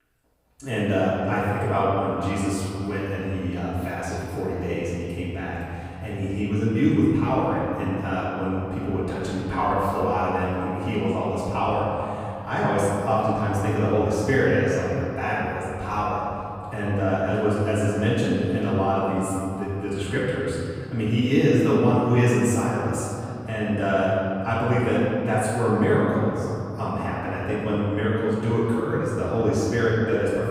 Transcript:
and uh, I think about when Jesus went and He uh, fasted for forty days and He came back and He He was imbued with power, and and uh, when people would touch Him, and power would flow out of Him and He would heal with all this power. I always, oftentimes, think of the Holy Spirit as like the battery, as the power. And uh, as was, as is mentioned in a lot of these, the, the descriptors, I mean, he is the one who is inside of us. And uh, I believe that that's where miracles um, happen. I think when miracles do occur, it is the Holy Spirit that is